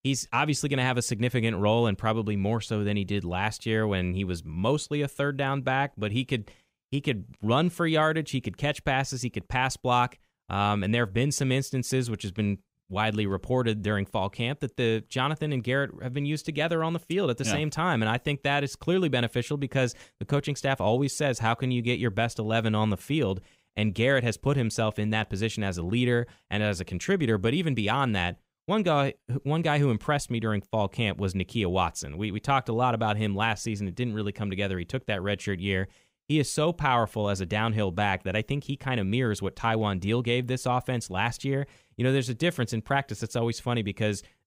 he's obviously going to have a significant role and probably more so than he did last year when he was mostly a third down back, but he could he could run for yardage, he could catch passes, he could pass block. Um, and there have been some instances, which has been widely reported during fall camp, that the Jonathan and Garrett have been used together on the field at the yeah. same time. And I think that is clearly beneficial because the coaching staff always says, "How can you get your best eleven on the field?" And Garrett has put himself in that position as a leader and as a contributor. But even beyond that, one guy, one guy who impressed me during fall camp was Nikia Watson. We we talked a lot about him last season. It didn't really come together. He took that redshirt year he is so powerful as a downhill back that i think he kind of mirrors what taiwan deal gave this offense last year you know there's a difference in practice it's always funny because